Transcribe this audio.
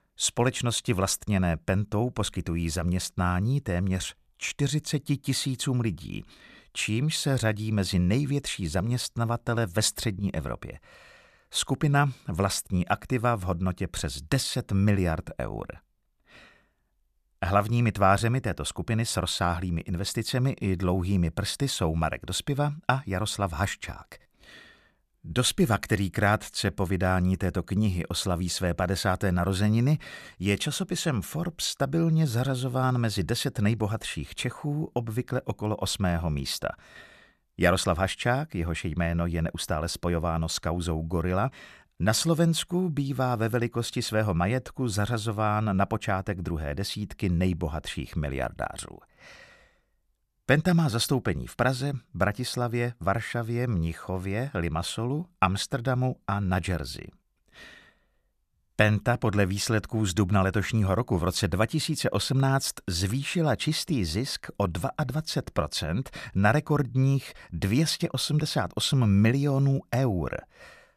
Společnosti vlastněné Pentou poskytují zaměstnání téměř 40 tisícům lidí, čímž se řadí mezi největší zaměstnavatele ve střední Evropě. Skupina vlastní aktiva v hodnotě přes 10 miliard eur. Hlavními tvářemi této skupiny s rozsáhlými investicemi i dlouhými prsty jsou Marek Dospiva a Jaroslav Haščák. Dospiva, který krátce po vydání této knihy oslaví své 50. narozeniny, je časopisem Forbes stabilně zarazován mezi 10 nejbohatších Čechů, obvykle okolo 8. místa. Jaroslav Haščák, jehož jméno je neustále spojováno s kauzou gorila, na Slovensku bývá ve velikosti svého majetku zařazován na počátek druhé desítky nejbohatších miliardářů. Penta má zastoupení v Praze, Bratislavě, Varšavě, Mnichově, Limasolu, Amsterdamu a na Jersey. Penta podle výsledků z dubna letošního roku v roce 2018 zvýšila čistý zisk o 22% na rekordních 288 milionů eur,